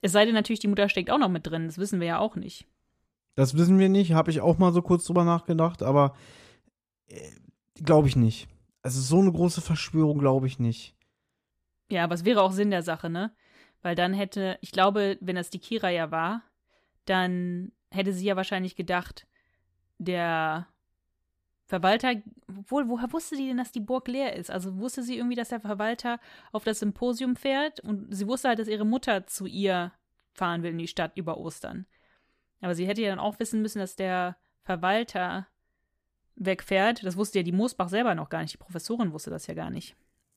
Es sei denn natürlich, die Mutter steckt auch noch mit drin. Das wissen wir ja auch nicht. Das wissen wir nicht, habe ich auch mal so kurz drüber nachgedacht, aber äh, glaube ich nicht. ist also so eine große Verschwörung, glaube ich nicht. Ja, aber es wäre auch Sinn der Sache, ne? Weil dann hätte, ich glaube, wenn das die Kira ja war, dann hätte sie ja wahrscheinlich gedacht, der Verwalter wohl, woher wusste sie denn, dass die Burg leer ist? Also wusste sie irgendwie, dass der Verwalter auf das Symposium fährt und sie wusste halt, dass ihre Mutter zu ihr fahren will in die Stadt über Ostern. Aber sie hätte ja dann auch wissen müssen, dass der Verwalter wegfährt, das wusste ja die Moosbach selber noch gar nicht, die Professorin wusste das ja gar nicht.